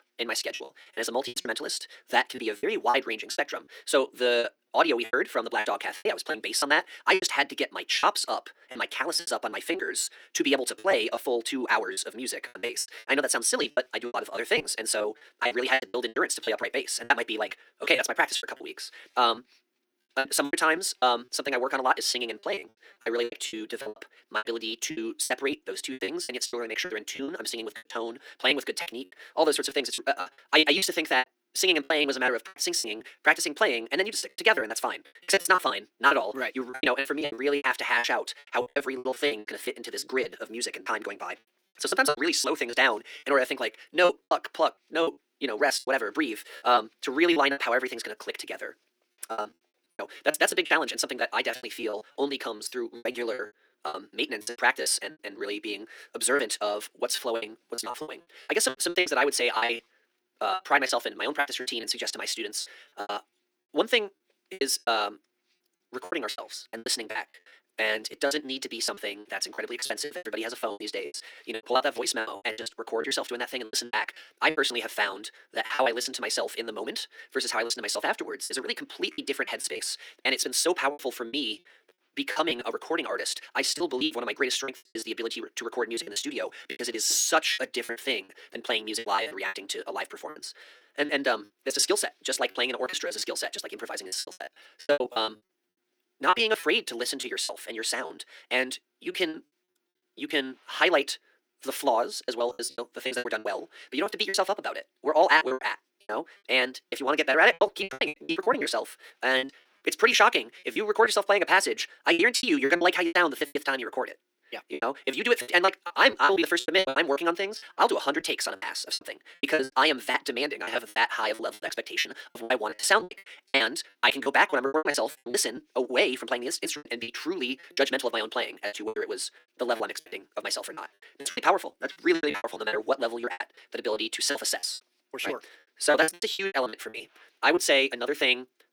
in my schedule. And as a multi instrumentalist, that can be a very wide ranging spectrum. So the audio we heard from the Black Dog Cafe, I was playing bass on that. I just had to get my chops up and my calluses up on my fingers. To be able to play a full two hours of music on bass. And I know that sounds silly, but I do a lot of other things. And so I really had to build endurance to play upright bass. And that might be like, okay, that's my practice for a couple weeks. Um, and some other times, um, something I work on a lot is singing and playing. I really like to develop. My ability to separate those two things and yet still really make sure they're in tune. I'm singing with good tone, playing with good technique, all those sorts of things. It's, uh, uh, I, I used to think that singing and playing was a matter of practicing singing, practicing playing, and then you just stick them together and that's fine. Except it's not fine. Not at all. Right. You you know, and for me, I really have to hash out how every little thing is going to fit into this grid of music and time going by. So sometimes I'll really slow things down in order to think like note, pluck, pluck, note, you know, rest, whatever, breathe, um, to really line up how everything's going to click together. Um. You know that's that's a big challenge and something that I definitely feel only comes through regular um, maintenance and practice and, and really being observant of what's flowing, what's not flowing. I guess some some things that I would say I uh, pride myself in, in my own practice routine and suggest to my students. Uh, one thing is. Um, Recording ourselves and listening back. And it doesn't need to be something that's incredibly expensive. Everybody has a phone these days. You know, pull out that voice memo and just record yourself doing that thing and listen back. I personally have found that how I listen to myself in the moment versus how I listen to myself afterwards is a really completely different headspace. And it's been so powerful for me. Becoming a recording artist, I still believe one of my greatest strengths is the ability to record music in the studio because it is such a different thing than playing music live and reacting to a live performance. And and um, it's a skill set, just like playing in an orchestra is a skill set, just like improvising is a skill set. So, um, not being afraid to listen to yourself and your sound and you can you can highlight the flaws as well as, you know, the things that were done well, but you don't have to beat yourself up about it. We're all at where we're at, you know? And if you want to get better at it, well, keep trying it and keep recording yourself. And it's pretty shocking. If you record yourself playing a passage, I guarantee you you're going to like how you sound the 50th time you record it. Yeah. You know, if you do it 50, and like I'm, I will be the first to admit when I'm working on things, I'll do a hundred takes on a pass of something because I am that demanding. I have that high of a level of expectation of what I want it to sound like. And I can go back when I'm recording myself and listen away from playing the in- instrument and be truly judgmental of my own playing as to whether it was the level I'm expecting of myself or not. That's really powerful. That's really, really powerful. No matter what level you're at, that ability to self-assess. For sure. Right? So that's that's a huge element for me. I would say another thing,